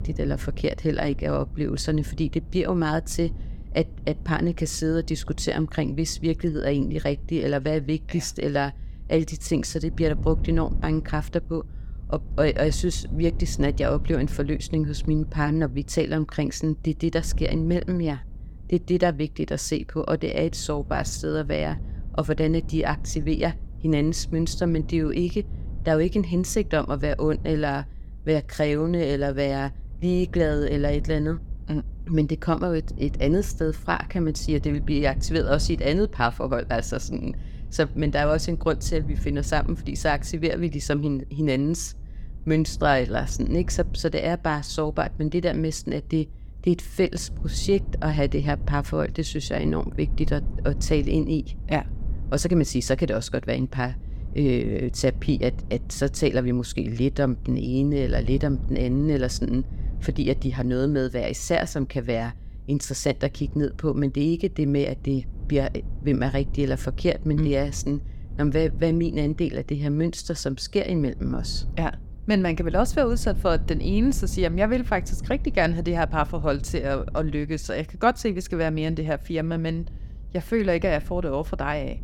eller forkert heller ikke af oplevelserne, fordi det bliver jo meget til, at, at parne kan sidde og diskutere omkring, hvis virkelighed er egentlig rigtig eller hvad er vigtigst, ja. eller alle de ting, så det bliver der brugt enormt mange kræfter på. Og, og, og jeg synes virkelig sådan, at jeg oplever en forløsning hos mine parne, når vi taler omkring sådan, det er det, der sker imellem jer. Ja. Det er det, der er vigtigt at se på, og det er et sårbart sted at være, og hvordan de aktiverer hinandens mønster, men det er jo ikke, der er jo ikke en hensigt om at være ond, eller være krævende, eller være ligeglad, eller et eller andet. Mm. Men det kommer jo et, et, andet sted fra, kan man sige, at det vil blive aktiveret også i et andet parforhold. Altså sådan, så, men der er jo også en grund til, at vi finder sammen, fordi så aktiverer vi ligesom som hin, hinandens mønstre, eller sådan, ikke? Så, så, det er bare sårbart. Men det der med, sådan, at det, det, er et fælles projekt at have det her parforhold, det synes jeg er enormt vigtigt at, at tale ind i. Ja. Og så kan man sige, så kan det også godt være en par øh, terapi, at, at så taler vi måske lidt om den ene eller lidt om den anden, eller sådan fordi, at de har noget med, hver især, som kan være interessant at kigge ned på, men det er ikke det med, at det bliver, hvem er rigtigt eller forkert, men mm. det er sådan, jamen, hvad, hvad er min andel af det her mønster, som sker imellem os. Ja. Men man kan vel også være udsat for, at den ene, så siger, om jeg vil faktisk rigtig gerne have det her parforhold til at, at lykkes. Så jeg kan godt se, at vi skal være mere end det her firma, men jeg føler ikke, at jeg får det over for dig af.